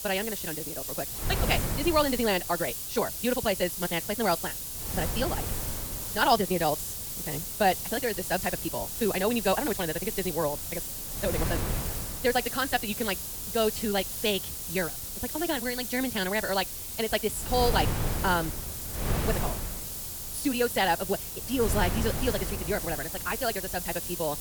but I am gonna shit on Disney adults real quick. Like, okay, Disney World and Disneyland are great, sure. Beautiful places, most magical place in the world, blah. But I feel like not all Disney adults, okay but i feel like there is this subtype of people who i know when you go i don't know which one it is i think it's disney world i guess that would make more sense there's like the concept that you can like go to like fake europe it's like oh my god we're in like germantown or wherever or like and it's like this whole like um, what's it called studio setup of what it feels like these are like feels like the streets of europe or whatever and it's like i feel like there's a subtype of people